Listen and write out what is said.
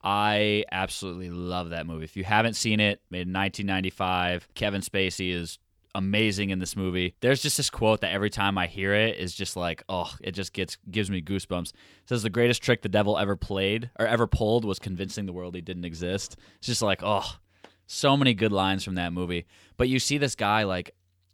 I absolutely love that movie. If you haven't seen it, it, made in 1995, Kevin Spacey is amazing in this movie. There's just this quote that every time I hear it is just like, "Oh, it just gets gives me goosebumps." It says, "The greatest trick the devil ever played or ever pulled was convincing the world he didn't exist." It's just like, "Oh, so many good lines from that movie." But you see this guy like